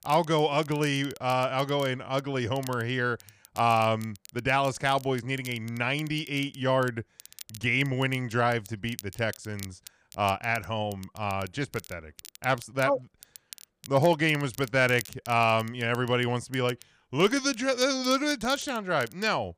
I'll go ugly. Uh I'll go an ugly Homer here. Um the Dallas Cowboys needing a ninety-eight yard. Game-winning drive to beat the Texans uh, at home—just Uh, just pathetic. Absolutely, oh. the whole game was pathetic. Um, you know, everybody wants to be like, "Look at the, dri- look at the touchdown drive." No,